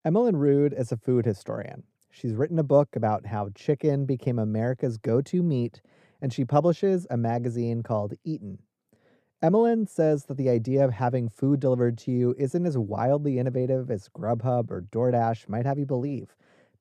Emily Rude is a food historian. She's written a book about how chicken became America's go to meat, and she publishes a magazine called Eaten. Emily says that the idea of having food delivered to you isn't as wildly innovative as Grubhub or DoorDash might have you believe.